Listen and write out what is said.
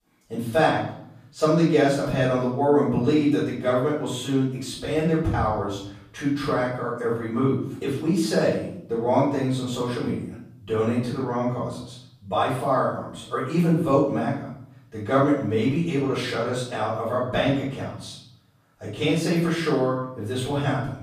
In fact, some of the guests I've had on the war room believe that the government will soon expand their powers to track our every move. If we say the wrong things on social media, donate to the wrong causes, buy firearms, or even vote MAGA, the government may be able to shut us out of our bank accounts. I can't say for sure if this will happen,